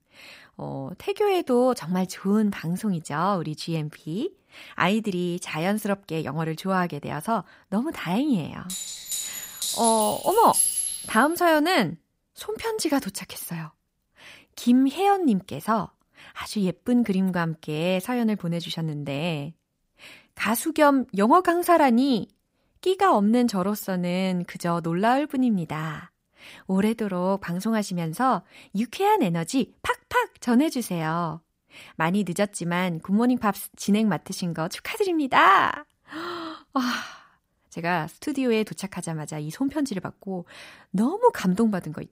어, 태교에도 정말 좋은 방송이죠, 우리 GMP. 아이들이 자연스럽게 영어를 좋아하게 되어서 너무 다행이에요. 어, 어머. 다음 사연은 손편지가 도착했어요. 김혜연님께서 아주 예쁜 그림과 함께 사연을 보내주셨는데 가수 겸 영어 강사라니 끼가 없는 저로서는 그저 놀라울 분입니다. 오래도록 방송하시면서 유쾌한 에너지 팍팍 전해주세요. 많이 늦었지만 굿모닝 밥 진행 맡으신 거 축하드립니다. 허, 어. 제가 스튜디오에 도착하자마자 이 손편지를 받고 너무 감동받은 거